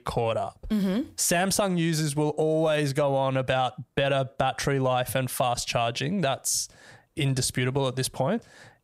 caught up. Mm-hmm. Samsung users will always go on about better battery life and fast charging. That's indisputable at this point.